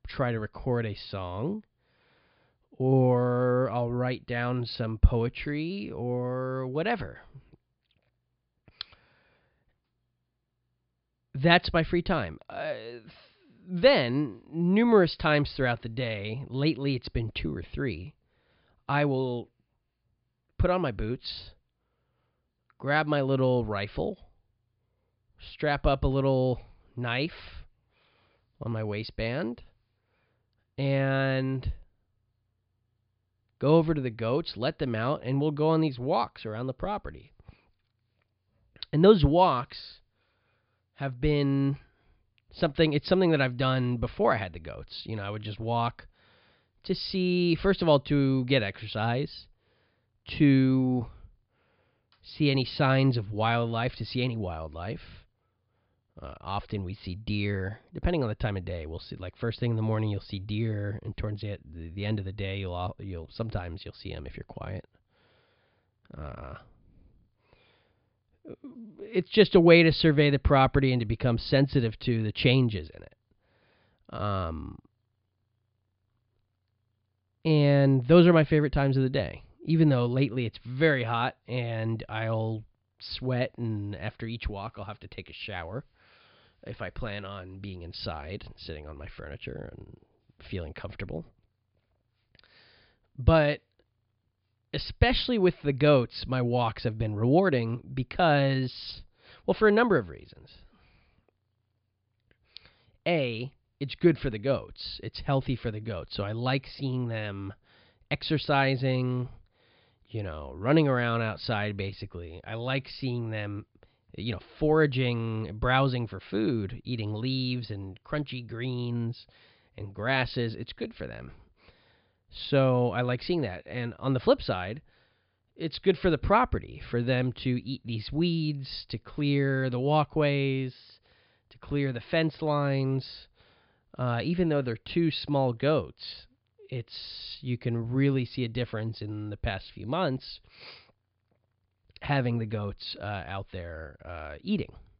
try to record a song or I'll write down some poetry or whatever. That's my free time. Uh, th- then, numerous times throughout the day, lately it's been two or three, I will put on my boots, grab my little rifle, strap up a little knife on my waistband, and go over to the goats, let them out, and we'll go on these walks around the property. And those walks have been. Something, it's something that I've done before I had the goats. You know, I would just walk to see, first of all, to get exercise, to see any signs of wildlife, to see any wildlife. Uh, often we see deer, depending on the time of day. We'll see, like, first thing in the morning, you'll see deer, and towards the, the, the end of the day, you'll, all you'll, sometimes you'll see them if you're quiet. Uh, it's just a way to survey the property and to become sensitive to the changes in it. Um, and those are my favorite times of the day, even though lately it's very hot and I'll sweat. And after each walk, I'll have to take a shower if I plan on being inside and sitting on my furniture and feeling comfortable. But. Especially with the goats, my walks have been rewarding because, well, for a number of reasons. A, it's good for the goats, it's healthy for the goats. So I like seeing them exercising, you know, running around outside, basically. I like seeing them, you know, foraging, browsing for food, eating leaves and crunchy greens and grasses. It's good for them. So, I like seeing that. And on the flip side, it's good for the property for them to eat these weeds, to clear the walkways, to clear the fence lines. Uh, even though they're two small goats, it's you can really see a difference in the past few months having the goats uh, out there uh, eating.